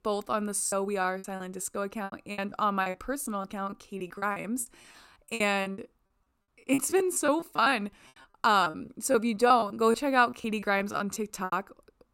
both on the So We Are Silent Disco account and on my personal account, Katie Grimes. And it's been so fun. Um, so, if you don't, go check out Katie Grimes on TikTok.